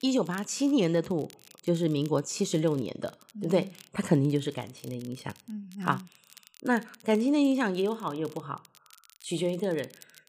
一九八七年的兔。就是民国七十六年的，对不对？他肯定就是感情的影响。嗯，好、啊，那感情的影响也有好也有不好，取决于个人